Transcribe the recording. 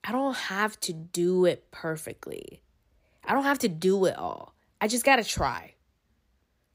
I don't have to do it perfectly. I don't have to do it all. I just gotta try.